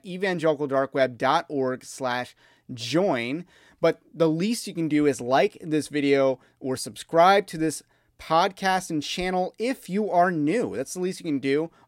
evangelicaldarkweb.org slash join but the least you can do is like this video or subscribe to this podcast and channel if you are new that's the least you can do